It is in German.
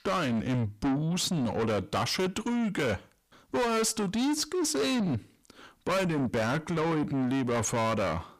im Busen oder Dasche trüge. Wo hast du dies gesehen? Bei den Bergleuten, lieber Vater,